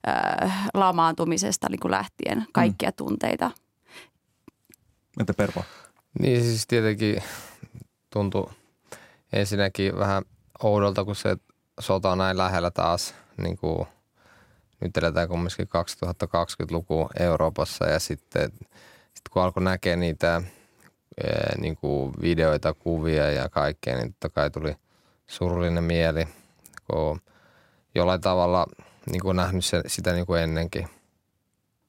lamaantumisesta niin kuin lähtien kaikkia mm. tunteita. Mitä Pervo? Niin siis tietenkin tuntui ensinnäkin vähän oudolta, kun se... Sota on näin lähellä taas. Niin kuin, nyt eletään kumminkin 2020-luku Euroopassa ja sitten, sitten kun alkoi näkemään niitä niin kuin videoita, kuvia ja kaikkea, niin totta kai tuli surullinen mieli, niin kun jollain tavalla niin kuin nähnyt sitä niin kuin ennenkin.